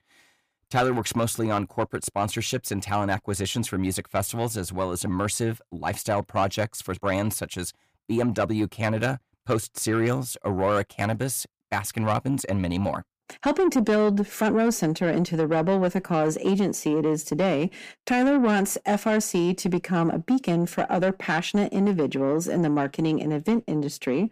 Tyler works mostly on corporate sponsorships and talent acquisitions for music festivals, as well as immersive lifestyle projects for brands such as BMW Canada, Post Cereals, Aurora Cannabis, Baskin Robbins, and many more helping to build front row center into the rebel with a cause agency it is today tyler wants frc to become a beacon for other passionate individuals in the marketing and event industry